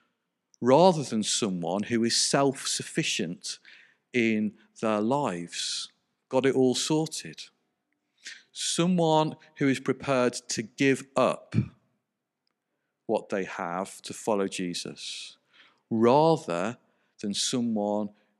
rather than someone who is self sufficient in their lives, got it all sorted. Someone who is prepared to give up what they have to follow Jesus. Rather than someone